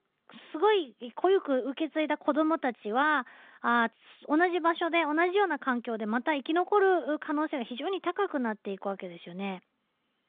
すごい濃ゆく受け継いだ子供たちは、あ同じ場所で同じような環境でまた生き残る可能性が非常に高くなっていくわけですよね